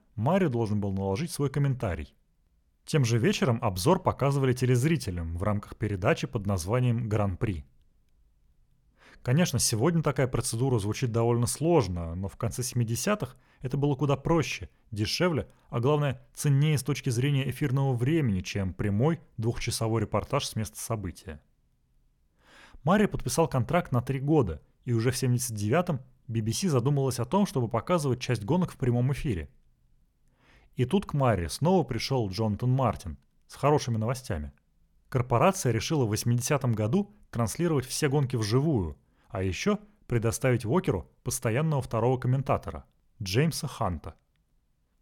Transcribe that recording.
Мари должен был наложить свой комментарий. Тем же вечером обзор показывали телезрителям в рамках передачи под названием Гран-при. Конечно, сегодня такая процедура звучит довольно сложно, но в конце 70-х это было куда проще, дешевле, а главное, ценнее с точки зрения эфирного времени, чем прямой двухчасовой репортаж с места события. Мария подписал контракт на три года, и уже в 79-м BBC задумалась о том, чтобы показывать часть гонок в прямом эфире. И тут к Мари снова пришел Джонатан Мартин с хорошими новостями. Корпорация решила в 80-м году транслировать все гонки вживую – а еще предоставить Вокеру постоянного второго комментатора, Джеймса Ханта.